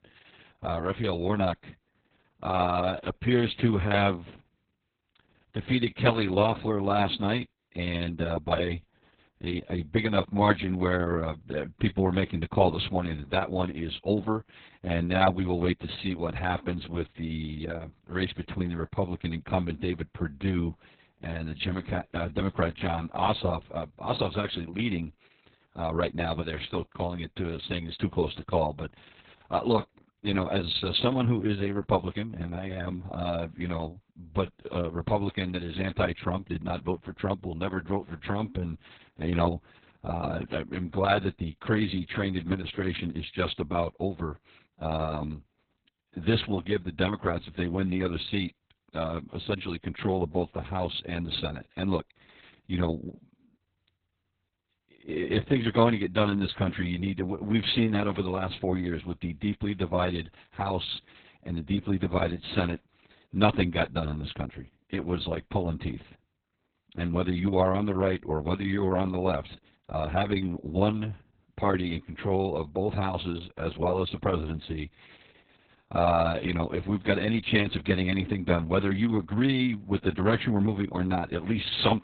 uh, Raphael Warnock, uh, appears to have defeated Kelly Loeffler last night, and uh, by a, a big enough margin where uh, people were making the call this morning that that one is over. And now we will wait to see what happens with the uh, race between the Republican incumbent David Perdue and the Gemica- uh, Democrat John Ossoff. Uh, Ossoff is actually leading uh, right now, but they're still calling it to uh, saying it's too close to call. But uh, look, you know, as uh, someone who is a Republican and I am, uh, you know, but a Republican that is anti-Trump, did not vote for Trump, will never vote for Trump and. You know, uh, I'm glad that the crazy train administration is just about over. Um, this will give the Democrats, if they win the other seat, uh, essentially control of both the House and the Senate. And look, you know, if things are going to get done in this country, you need to. We've seen that over the last four years with the deeply divided House and the deeply divided Senate. Nothing got done in this country, it was like pulling teeth. And whether you are on the right or whether you are on the left, uh, having one party in control of both houses as well as the presidency, uh, you know, if we've got any chance of getting anything done, whether you agree with the direction we're moving or not, at least